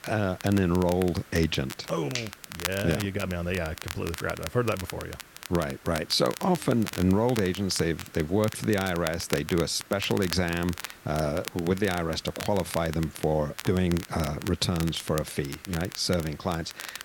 and a- uh, an enrolled agent. Oh, yeah. yeah. You got me on that. Yeah, I completely forgot. I've heard that before. Yeah right right so often enrolled agents they've, they've worked for the IRS they do a special exam uh, with the IRS to qualify them for doing uh, returns for a fee you know like serving clients